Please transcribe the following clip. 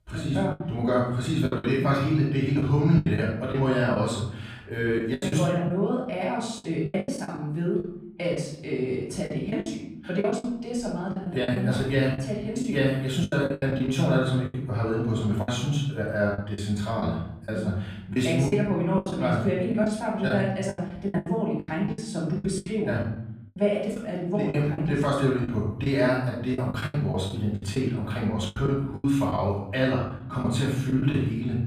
præcis, øh, børn. Du må gøre præcis, hvad du vil. Det er faktisk hele, det er hele humlen i det her, og det må jeg også. Øh, jeg Men synes, går der noget af os øh, alle sammen ved at øh, tage det hensyn? For det er jo også det, så meget den her ja, det handler altså, om, ja, at tage et hensyn. Ja, jeg synes, der, der er en dimension af det, som vi ikke har været inde på, som jeg faktisk synes er det centrale. Altså, mm. hvis jeg er ikke nu... sikker på, at vi når det som Nej. jeg vil egentlig godt svare på det ja. der. Altså, den alvorlige krænkelse, som du beskriver, ja. hvad er det for en alvorlig krænkelse? Det er første jeg vil ind på. Det er, at det omkring vores identitet, omkring vores køn, hudfarve, alder, kommer til at fylde det hele.